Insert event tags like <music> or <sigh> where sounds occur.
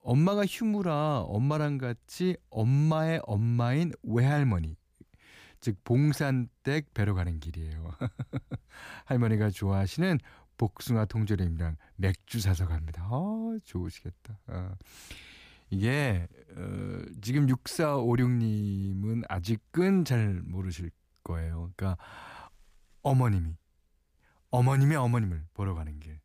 엄마가 휴무라 엄마랑 같이 엄마의 엄마인 외할머니. 즉, 봉산댁 배로 가는 길이에요. <laughs> 할머니가 좋아하시는 복숭아 통조림이랑 맥주 사서 갑니다. 어, 좋으시겠다. 어. 이게 어, 지금 6456님은 아직은 잘 모르실 거예요. 그러니까 어머님이, 어머님의 어머님을 보러 가는 길.